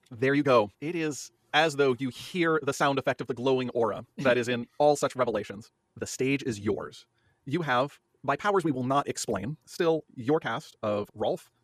There you go. It is as though you hear the sound effect of the glowing aura that is in all such revelations. The stage is yours. You have, by powers we will not explain, still your cast of Rolf,